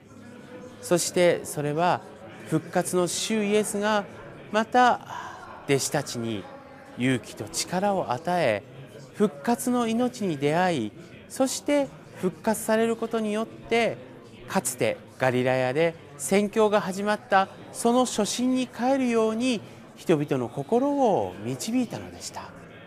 そしてそれは復活の主イエスがまた弟子たちに勇気と力を与え復活の命に出会いそして復活されることによってかつてガリラヤで宣教が始まったその初心に帰るように人々の心を導いたのでした